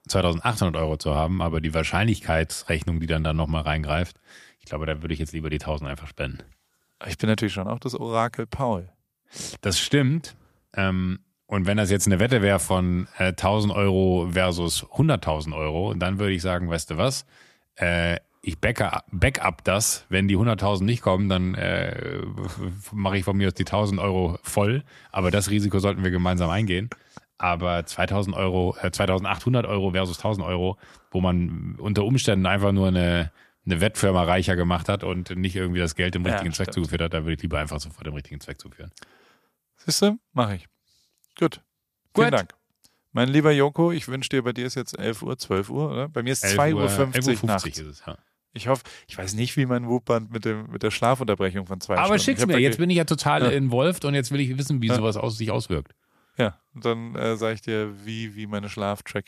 2800 Euro zu haben. Aber die Wahrscheinlichkeitsrechnung, die dann da nochmal reingreift, ich glaube, da würde ich jetzt lieber die 1000 einfach spenden. Ich bin natürlich schon auch das Orakel Paul. Das stimmt. Und wenn das jetzt eine Wette wäre von 1000 Euro versus 100.000 Euro, dann würde ich sagen, weißt du was? ich backup das, wenn die 100.000 nicht kommen, dann äh, mache ich von mir aus die 1.000 Euro voll, aber das Risiko sollten wir gemeinsam eingehen, aber 2.000 Euro, äh, 2.800 Euro versus 1.000 Euro, wo man unter Umständen einfach nur eine eine Wettfirma reicher gemacht hat und nicht irgendwie das Geld im ja, richtigen stimmt. Zweck zugeführt hat, da würde ich lieber einfach sofort dem richtigen Zweck zuführen. Siehst du, mache ich. Gut. Gut. Vielen Dank. Mein lieber Joko, ich wünsche dir, bei dir ist jetzt 11 Uhr, 12 Uhr, oder? Bei mir ist 2.50 Uhr ich hoffe, ich weiß nicht, wie mein Wutband mit dem mit der Schlafunterbrechung von zwei Aber Stunden... Aber schick's mir, hab, okay. jetzt bin ich ja total ja. involvt und jetzt will ich wissen, wie ja. sowas aus, sich auswirkt. Ja, und dann äh, sage ich dir, wie, wie meine